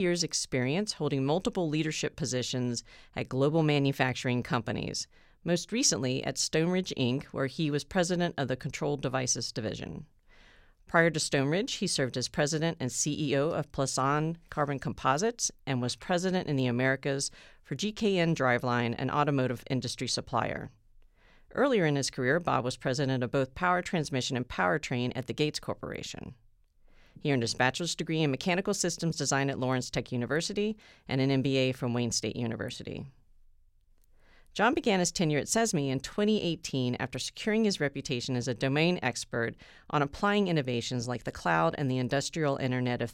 experience holding multiple leadership positions at global manufacturing companies. Most recently, at Stone Ridge, Inc., where he was president of the Control Devices Division. Prior to Stone Ridge, he served as president and CEO of Plasan Carbon Composites and was president in the Americas for GKN Driveline, an automotive industry supplier. Earlier in his career, Bob was president of both power transmission and powertrain at the Gates Corporation he earned his bachelor's degree in mechanical systems design at lawrence tech university and an mba from wayne state university. john began his tenure at sesme in 2018 after securing his reputation as a domain expert on applying innovations like the cloud and the industrial internet of